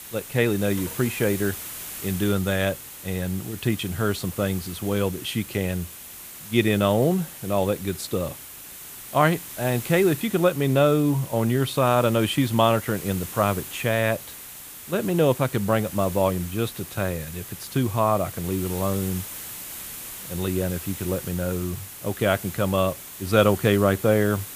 let Kaylee know you appreciate her in doing that. And we're teaching her some things as well that she can get in on and all that good stuff. All right, and Kaylee, if you could let me know on your side, I know she's monitoring in the private chat. Let me know if I could bring up my volume just a tad. If it's too hot, I can leave it alone and Leanne if you could let me know okay I can come up is that okay right there